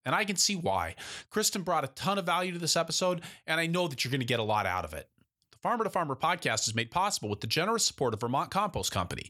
and I can see why. Kristen brought a ton of value to this episode, and I know that you're going to get a lot out of it. The Farmer to Farmer podcast is made possible with the generous support of Vermont Compost Company,